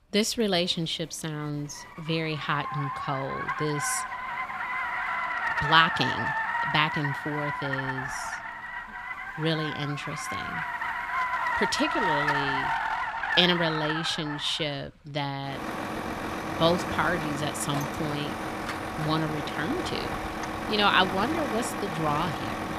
This relationship sounds very hot and cold. This blocking back and forth is really interesting, particularly in a relationship that both parties at some point want to return to. You know, I wonder what's the draw here?